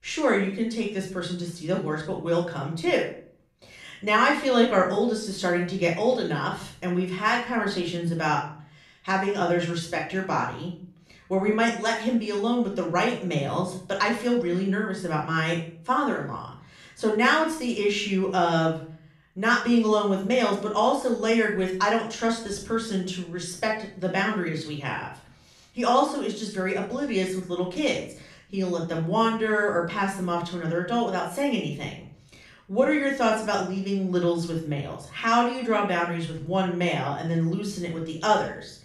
sure, you can take this person to see the horse, but we'll come too. Now, I feel like our oldest is starting to get old enough, and we've had conversations about having others respect your body, where we might let him be alone with the right males, but I feel really nervous about my father in law. So now it's the issue of not being alone with males, but also layered with, I don't trust this person to respect the boundaries we have. He also is just very oblivious with little kids, he'll let them wander or pass them off to another adult without saying anything what are your thoughts about leaving littles with males how do you draw boundaries with one male and then loosen it with the others